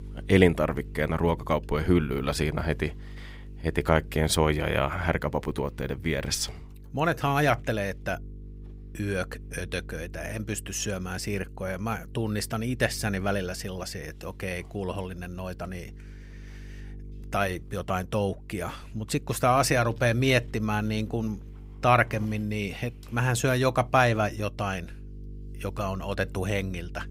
elintarvikkeena ruokakauppojen hyllyillä siinä heti heti kaikkien soija- ja härkäpaputuotteiden vieressä. Monethan ajattelee, että yök, ötököitä, en pysty syömään sirkkoja. Mä tunnistan itsessäni välillä sellaisia, että okei, okay, kulhollinen noita niin... tai jotain toukkia. Mutta sitten kun sitä asiaa rupeaa miettimään niin kun tarkemmin, niin et, mähän syön joka päivä jotain, joka on otettu hengiltä.